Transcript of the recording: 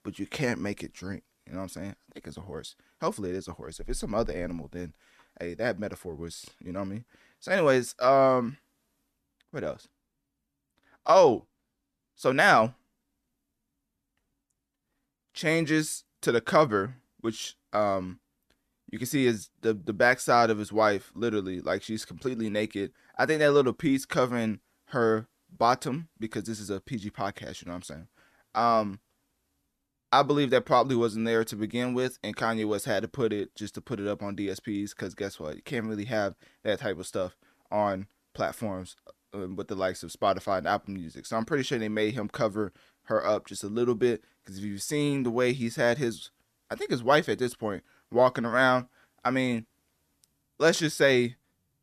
but you can't make it drink. You know what I'm saying? I think it's a horse. Hopefully, it is a horse. If it's some other animal, then, hey, that metaphor was. You know what I mean? So, anyways, um, what else? Oh, so now changes to the cover, which um, you can see is the the backside of his wife. Literally, like she's completely naked. I think that little piece covering her bottom because this is a PG podcast you know what I'm saying um i believe that probably wasn't there to begin with and Kanye was had to put it just to put it up on DSPs cuz guess what you can't really have that type of stuff on platforms um, with the likes of Spotify and Apple Music so i'm pretty sure they made him cover her up just a little bit cuz if you've seen the way he's had his i think his wife at this point walking around i mean let's just say